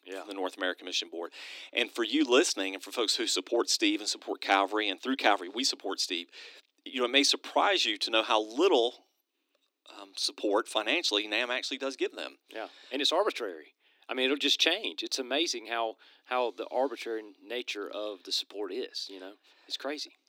yeah. from the North American Mission Board. And for you listening, and for folks who support Steve and support Calvary, and through Calvary, we support Steve. You know, it may surprise you to know how little um, support financially Nam actually does give them. Yeah, and it's arbitrary. I mean, it'll just change. It's amazing how, how the arbitrary nature of the support is. You know, it's crazy.